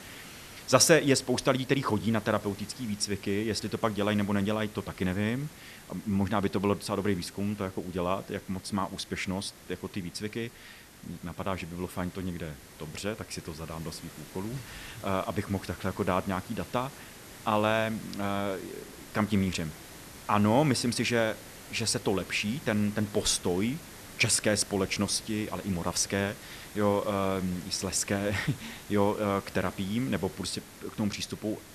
Zase je spousta lidí, kteří chodí na terapeutické výcviky, jestli to pak dělají nebo nedělají, to taky nevím. A možná by to bylo docela dobrý výzkum to jako udělat, jak moc má úspěšnost jako ty výcviky. Mně napadá, že by bylo fajn to někde dobře, tak si to zadám do svých úkolů, abych mohl takhle jako dát nějaký data, ale kam tím mířím? Ano, myslím si, že, že se to lepší, ten, ten postoj české společnosti, ale i moravské, jo, sleské, jo, k terapiím nebo prostě k tomu přístupu,